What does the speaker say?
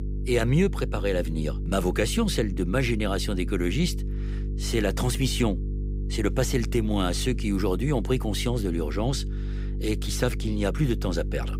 et à mieux préparer l'avenir. Ma vocation, celle de ma génération d'écologistes, c'est la transmission, c'est le passer le témoin à ceux qui aujourd'hui ont pris conscience de l'urgence et qui savent qu'il n'y a plus de temps à perdre.